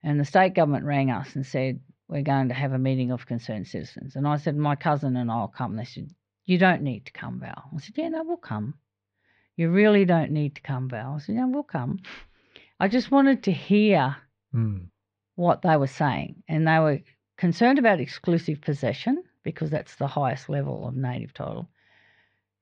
and the state government rang us and said we're going to have a meeting of concerned citizens. And I said my cousin and I'll come. They said. You don't need to come, Val. I said, yeah, no, we'll come. You really don't need to come, Val. I said, yeah, we'll come. I just wanted to hear mm. what they were saying. And they were concerned about exclusive possession because that's the highest level of native title.